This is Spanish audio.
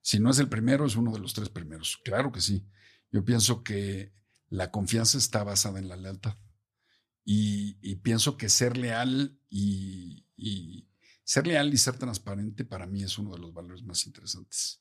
Si no es el primero, es uno de los tres primeros. Claro que sí. Yo pienso que la confianza está basada en la lealtad. Y, y pienso que ser leal y, y ser leal y ser transparente para mí es uno de los valores más interesantes.